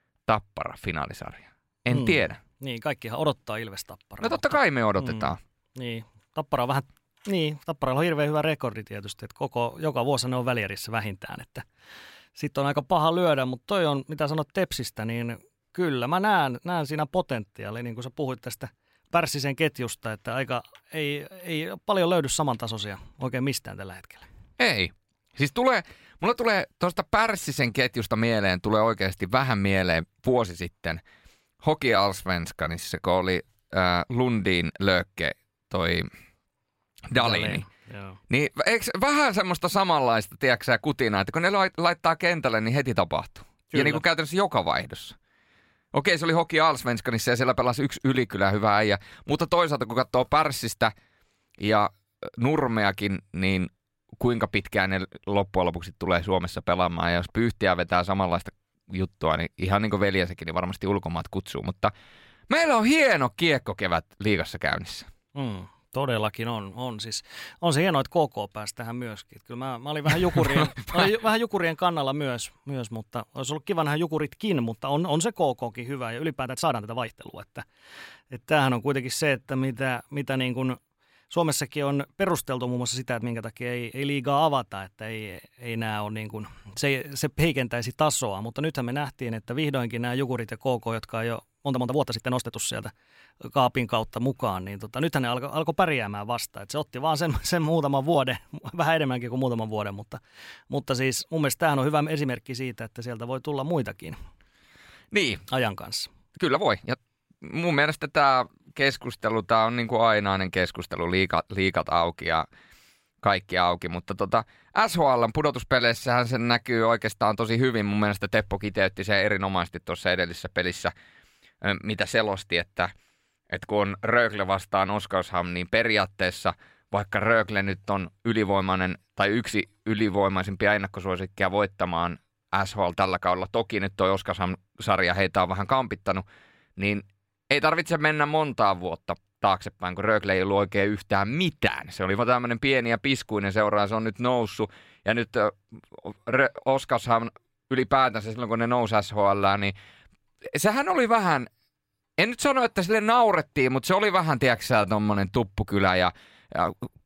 Tappara finaalisarja? En mm. tiedä. Niin, kaikkihan odottaa Ilves Tapparaa. No totta kai me odotetaan. Mm. Niin, Tappara on vähän... Niin. Tappara on hirveän hyvä rekordi tietysti, että koko... joka vuosi ne on välierissä vähintään, että sitten on aika paha lyödä, mutta toi on, mitä sanot tepsistä, niin kyllä mä näen, näen siinä potentiaali, niin kuin sä puhuit tästä pärssisen ketjusta, että aika ei, ei paljon löydy samantasoisia oikein mistään tällä hetkellä. Ei. Siis tulee, mulla tulee tuosta pärssisen ketjusta mieleen, tulee oikeasti vähän mieleen vuosi sitten Hoki Alsvenskanissa, kun oli äh, Lundin löökke toi Yeah. Niin, eikö, vähän semmoista samanlaista, tiedätkö kutinaa, että kun ne laittaa kentälle, niin heti tapahtuu. Kyllä. Ja niin kuin käytännössä joka vaihdossa. Okei, se oli Hoki Alsvenskanissa ja siellä pelasi yksi ylikylä hyvää äijä. Mutta toisaalta, kun katsoo Pärssistä ja Nurmeakin, niin kuinka pitkään ne loppujen lopuksi tulee Suomessa pelaamaan. Ja jos pyyhtiä vetää samanlaista juttua, niin ihan niin kuin veljensäkin, niin varmasti ulkomaat kutsuu. Mutta meillä on hieno kiekkokevät liigassa käynnissä. Hmm. Todellakin on. On. Siis on, se hienoa, että KK pääsi tähän myöskin. Kyllä mä, mä olin, vähän jukurien, olin vähän jukurien, kannalla myös, myös, mutta olisi ollut kiva nähdä jukuritkin, mutta on, on, se KKkin hyvä ja ylipäätään, että saadaan tätä vaihtelua. Että, et tämähän on kuitenkin se, että mitä, mitä niin kuin Suomessakin on perusteltu muun muassa sitä, että minkä takia ei, ei avata, että ei, ei on niin se, se, peikentäisi heikentäisi tasoa. Mutta nyt me nähtiin, että vihdoinkin nämä jukurit ja KK, jotka on jo monta monta vuotta sitten ostettu sieltä kaapin kautta mukaan, niin tota, nythän ne alkoi alko pärjäämään vasta. Et se otti vaan sen, sen, muutaman vuoden, vähän enemmänkin kuin muutaman vuoden, mutta, mutta siis mun mielestä tämä on hyvä esimerkki siitä, että sieltä voi tulla muitakin niin. ajan kanssa. Kyllä voi. Ja mun mielestä tämä keskustelu, tämä on niin kuin ainainen keskustelu, liiga, liikat, auki ja kaikki auki, mutta tota, SHL pudotuspeleissähän se näkyy oikeastaan tosi hyvin. Mun mielestä Teppo kiteytti se erinomaisesti tuossa edellisessä pelissä mitä selosti, että, että kun on Rögle vastaan Oskarsham, niin periaatteessa vaikka Rögle nyt on ylivoimainen tai yksi ylivoimaisimpia ennakkosuosikkia voittamaan SHL tällä kaudella, toki nyt tuo Oskasham sarja heitä on vähän kampittanut, niin ei tarvitse mennä montaa vuotta taaksepäin, kun Rögle ei ollut oikein yhtään mitään. Se oli vaan tämmöinen pieni ja piskuinen seuraaja, se on nyt noussut. Ja nyt Oskasham ylipäätänsä silloin, kun ne nousi SHL, niin sehän oli vähän, en nyt sano, että sille naurettiin, mutta se oli vähän, tiedätkö tuppukylä ja, ja